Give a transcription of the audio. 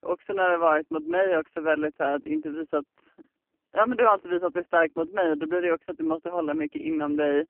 Också när det har varit mot mig. också väldigt, så här, inte visat... ja, men Du har alltid visat att det är stark mot mig. Då blir det också att du måste hålla mycket inom dig.